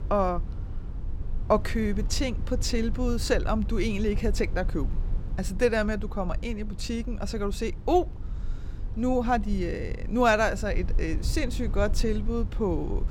at, at købe ting på tilbud, selvom du egentlig ikke havde tænkt dig at købe dem. Altså det der med, at du kommer ind i butikken, og så kan du se, åh, oh, nu, nu er der altså et sindssygt godt tilbud på